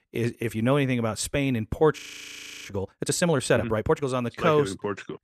is if you know anything about Spain and Portugal, it's a similar setup, mm-hmm. right? Portugal's on the it's coast. Like it in Portugal.